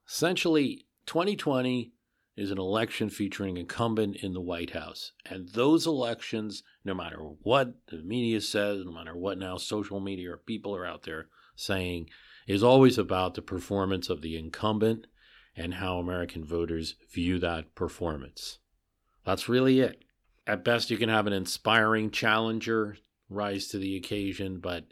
essentially 2020 is an election featuring incumbent in the White House. And those elections, no matter what the media says, no matter what now social media or people are out there saying, is always about the performance of the incumbent and how American voters view that performance. That's really it. At best, you can have an inspiring challenger rise to the occasion, but